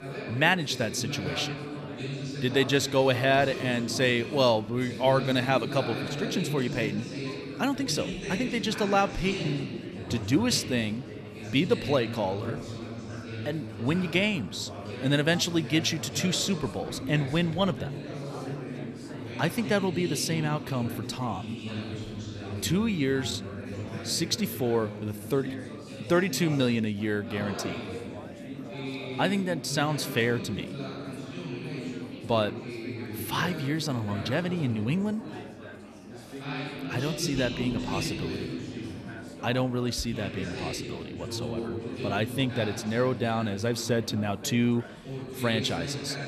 managed that situation? Did they just go ahead and say, well, we are going to have a couple of restrictions for you, Peyton? I don't think so. I think they just allowed Peyton to do his thing, be the play caller, and win your games, and then eventually get you to two Super Bowls and win one of them i think that will be the same outcome for tom two years 64 with a 30, 32 million a year guarantee i think that sounds fair to me but five years on a longevity in new england i don't see that being a possibility i don't really see that being a possibility whatsoever but i think that it's narrowed down as i've said to now two franchises